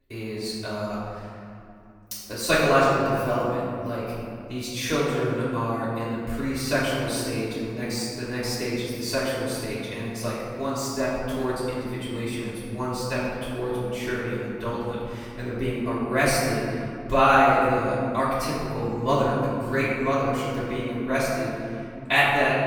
is uh, a psychological development. Like these children are in the pre sexual stage, and the next, the next stage is the sexual stage. And it's like one step towards individuation, and it's one step towards maturity and adulthood. And they're being arrested. By the archetypical mother, the great mother, they're being arrested at that